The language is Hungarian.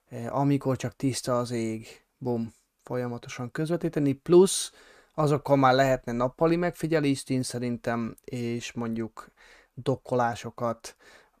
eh, amikor csak tiszta az ég, bum, folyamatosan közvetíteni. Plusz azokkal már lehetne nappali megfigyelést én szerintem, és mondjuk dokkolásokat